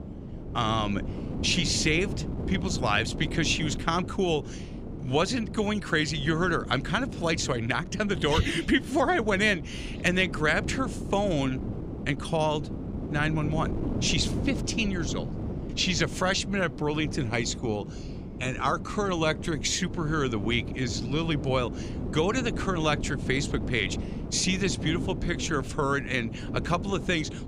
Um, she saved people's lives because she was calm, cool, wasn't going crazy. You heard her. I'm kind of polite, so I knocked on the door before I went in, and they grabbed her phone and called. 911. She's 15 years old. She's a freshman at Burlington High School and our current electric superhero of the week is Lily Boyle. Go to the Current Electric Facebook page, see this beautiful picture of her and, and a couple of things.